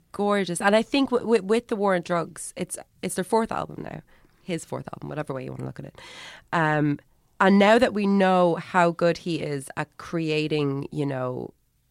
gorgeous. And I think w- w- with the War on Drugs, it's it's their fourth album now, his fourth album, whatever way you want to look at it. Um, and now that we know how good he is at creating, you know,